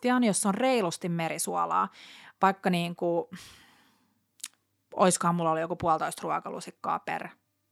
jossa on reilusti merisuolaa. Vaikka niin oiskaan mulla oli joku puolitoista ruokalusikkaa per